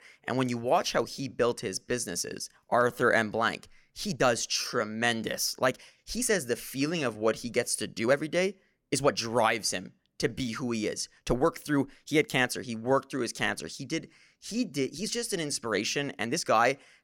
And when you watch how he built his businesses, Arthur M. Blank, he does tremendous. Like he says, the feeling of what he gets to do every day is what drives him to be who he is to work through he had cancer he worked through his cancer he did he did he's just an inspiration and this guy